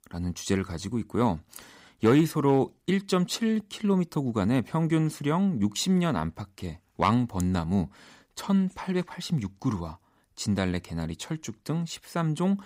주제를 가지고 있고요. 여의소로 1.7km 구간에 평균 수령 60년 안팎의 왕벚나무 1,886그루와 진달래, 개나리, 철쭉 등 13종